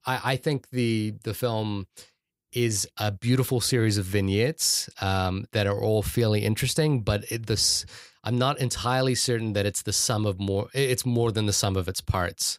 I, I think the the film is a beautiful series of vignettes um, that are all fairly interesting, but it, this I'm not entirely certain that it's the sum of more. It's more than the sum of its parts.